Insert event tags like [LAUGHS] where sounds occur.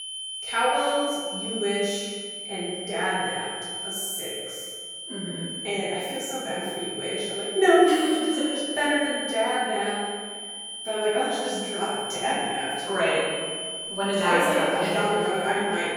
Cowbells, You Wish, and Dadnapped a 6. Mm-hmm. And I feel so bad for You Wish. I'm like, no, You Wish deserves better [LAUGHS] than Dadnapped. But I'm like, oh, I should just drop Dadnapped. Right. When dad honestly, uh, down the road, I might,